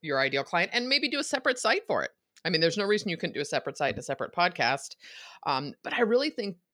your ideal client, and maybe do a separate site for it. I mean, there's no reason you couldn't do a separate site, a separate podcast. Um, but I really think